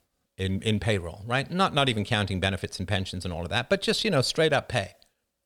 in, in payroll right not, not even counting benefits and pensions and all of that but just you know straight up pay